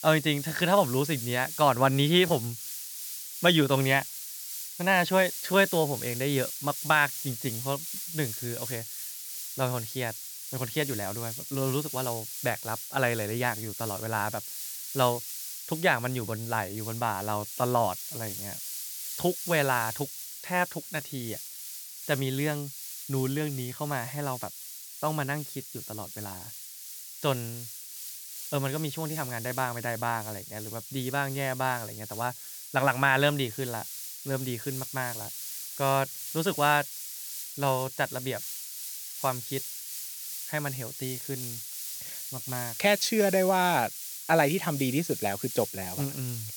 าจริงๆคือถ้าผมรู้สิ่งนี้ยก่อนวันนี้ที่ผมมาอยู่ตรงเนี้ยน่าช่วยช่วยตัวผมเองได้เยอะมากๆจริงๆเพราะหนึ่งคือโอเคเราเป็นคนเครียดเป็นคนเครียดอยู่แล้วด้วยเรารู้สึกว่าเราแบกรับอะไรหลายๆอย่างอยู่ตลอดเวลาแบบเราทุกอย่างมันอยู่บนไหลอยู่บนบ่าเราตลอดอะไรอย่างเงี้ยทุกเวลาทุกแทบทุกนาทีจะมีเรื่องนูเรื่องนี้เข้ามาให้เราแบบต้องมานั่งคิดอยู่ตลอดเวลาจนเออมันก็มีช่วงที่ทํางานได้บ้างไม่ได้บ้างอะไรเงี้ยหรือแบบดีบ้างแย่บ้างอะไรเงี้ยแต่ว่าหลังๆมาเริ่มดีขึ้นละเริ่มดีขึ้นมากๆละก็รู้สึกว่าเราจัดระเบียบความคิดให้มันเหวตีขึ้นมากๆแค่เชื่อได้ว่าอะไรที่ทําดีที่สุดแล้วคือจบแล้ว